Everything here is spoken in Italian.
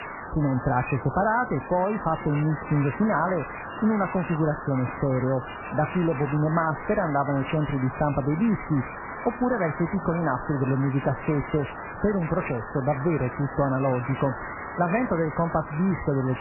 prima in tracce separate, poi fatto in mixing finale in una configurazione stereo. Da qui le bobine master andavano ai centri di stampa dei dischi. Oppure verso i piccoli nastri delle musicassette, per un processo davvero tutto analogico. L'avvento del compact disc e delle